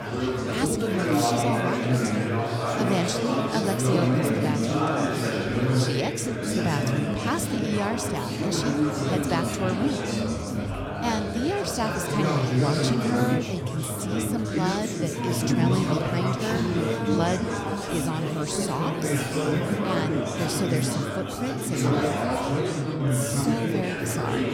asking her if she's all right. Eventually, Alexi opens the bathroom door. She exits the bathroom past the ER staff and she heads back to her room and the er staff is kind of like watching her they can see some blood that is trailing behind her blood is on her socks and there's so there's some footprints in the hallway it's so very bizarre